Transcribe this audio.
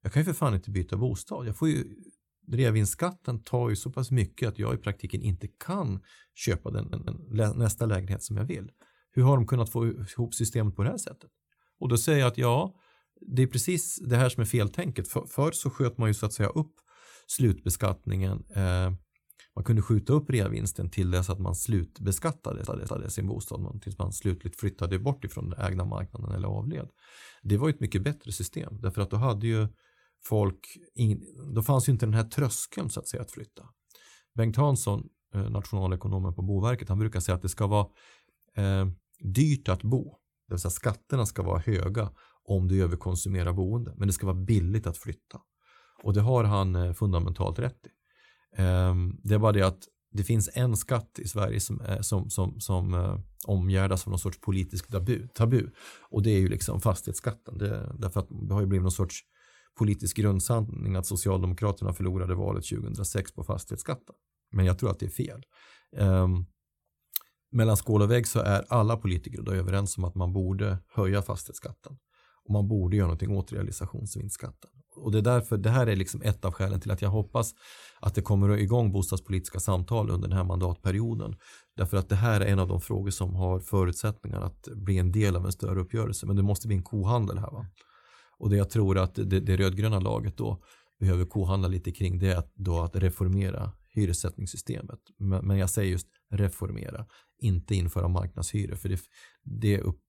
jag kan ju för fan inte byta bostad. revinskatten tar ju så pass mycket att jag i praktiken inte kan köpa den lä- nästa lägenhet som jag vill. Hur har de kunnat få ihop systemet på det här sättet? Och då säger jag att ja, det är precis det här som är feltänket. För, förr så sköt man ju så att säga upp slutbeskattningen. Eh, man kunde skjuta upp revinsten till det så att man slutbeskattade sin bostad. Tills man slutligt flyttade bort ifrån den ägda marknaden eller avled. Det var ju ett mycket bättre system. Därför att då hade ju folk, in, då fanns ju inte den här tröskeln så att säga att flytta. Bengt Hansson, nationalekonomen på Boverket, han brukar säga att det ska vara eh, dyrt att bo. Det vill säga skatterna ska vara höga om du överkonsumerar boende. Men det ska vara billigt att flytta. Och det har han eh, fundamentalt rätt i. Eh, det är bara det att det finns en skatt i Sverige som, eh, som, som, som eh, omgärdas av någon sorts politisk tabu, tabu. Och det är ju liksom fastighetsskatten. Det, därför att det har ju blivit någon sorts politisk grundsanning att Socialdemokraterna förlorade valet 2006 på fastighetsskatten. Men jag tror att det är fel. Ehm, mellan skål och vägg så är alla politiker då överens om att man borde höja fastighetsskatten. Och Man borde göra någonting åt realisationsvinstskatten. Det, det här är liksom ett av skälen till att jag hoppas att det kommer igång bostadspolitiska samtal under den här mandatperioden. Därför att det här är en av de frågor som har förutsättningar att bli en del av en större uppgörelse. Men det måste bli en kohandel här. Va? Och det jag tror att det, det rödgröna laget då behöver kohandla lite kring det är att reformera hyressättningssystemet. Men jag säger just reformera, inte införa marknadshyror, för det, det